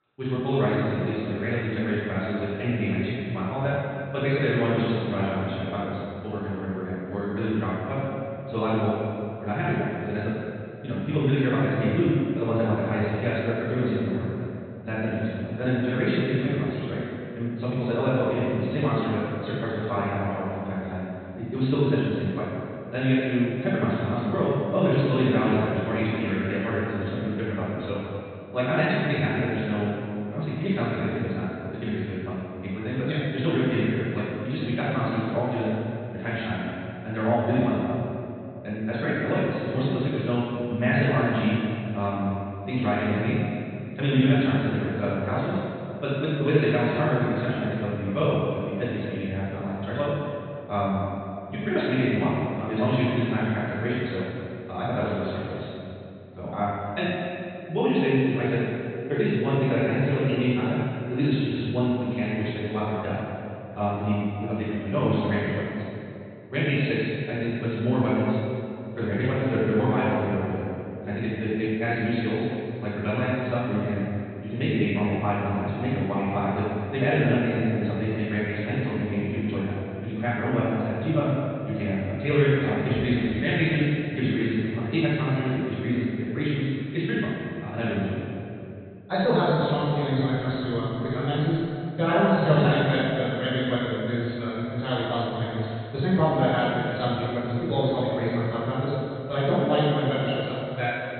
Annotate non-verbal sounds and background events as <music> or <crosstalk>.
which were polarizing to say the least it was like a randomly generated quest so it was like the end game i guess you, if you want to call it that but basically everyone was just hunting rajang and shagaramagaras over and over and over again for a really good drop weapon so a lot of people were not happy with that because it ends up you know the people who really care about that end game loop are the ones that want that highest DPS. So they're, they're doing the same thing over and over again, and that, then it becomes a complaint. Then in generations they did hyper monsters, right? And some people said, oh, that felt gimmicky. It was the same monster, but certain parts of its body got more powerful from time to time, and it it was still essentially the same fight. Then you get to tempered monsters in Monster Hunter World. Oh, they're just bloating the values now. There's more HP or they have harder hit zones. There's nothing really different about them. So like I'm actually pretty happy that there's no, I don't want to say gimmick sounds like a negative thing, but it's not. A gimmick is a good, fun gameplay thing. But yeah, there's no real gimmick here. Like we just we've got the monsters. They're all given their time to shine, and they're all really fun to hunt, and that's great. I love it. It's it's more simplistic. There's no massive RNG um, thing driving the end game. I mean, we do have the charms and the decor, uh, the talismans. But with the way that they've balanced the armor with the exception I think of the bow with the headpiece that you need to have to unlock the charge level, um, you pretty much can make anything you want um, as long as you'd put in the time to craft the decoration. So uh, I thought that was a really smart choice. So uh, and what would you say if I said there is one thing that I kind of consider like in-game content at least it's just one mechanic which gets a lot more depth, um, in the with update 3.0 which is the rampage weapons rampage 6 i think puts more weapons for the rampage weapons they're they're more viable than they've ever been and i think it they, they've added some new skills like for gun lance and stuff where you can you can make it a normal five gun lance you can make it a wide five like they've added enough things i think in this update to make rampage kind of its own endgame if you enjoy that you can craft your own weapon like Safajiva. You can uh, tailor it. Yeah. Um, it gives you reason to do rampages. It gives you reasons to hunt the apex monsters. It gives you reasons to make decorations. It's pretty fun, uh, and I really enjoy it. I still have some strong feelings when it comes to, um, to gun lances, that i don't necessarily <laughs> think that the, the rampage weapon is uh, an, an entirely a positive thing and it's the same problem that i had with the safi jiva weapons and people always call me crazy when i talk about this but i don't like when a weapon shows up that